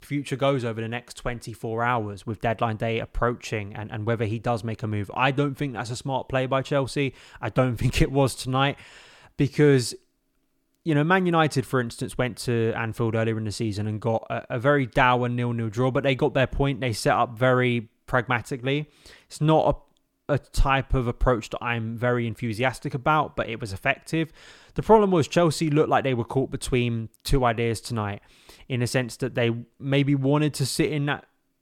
future goes over the next 24 hours with deadline day approaching and and whether he does make a move I don't think that's a smart play by Chelsea I don't think it was tonight because you know man United for instance went to anfield earlier in the season and got a, a very dour nil nil draw but they got their point they set up very pragmatically it's not a a type of approach that I'm very enthusiastic about, but it was effective. The problem was Chelsea looked like they were caught between two ideas tonight in a sense that they maybe wanted to sit in that,